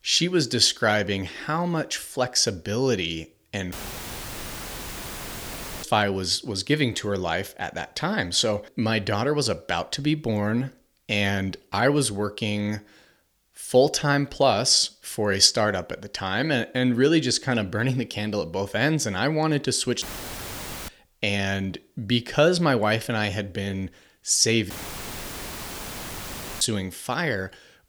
she was describing how much flexibility and CoastFi was was giving to her life at that time. So my daughter was about to be born, and I was working full time plus for a startup at the time and, and really just kind of burning the candle at both ends. And I wanted to switch And because my wife and I had been saving pursuing fire,